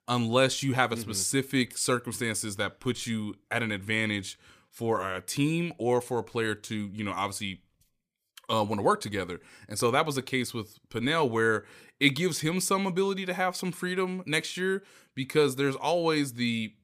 unless you have a mm-hmm. specific circumstances that put you at an advantage for a team or for a player to you know obviously uh, want to work together. And so that was a case with Pinnell where it gives him some ability to have some freedom next year because there's always the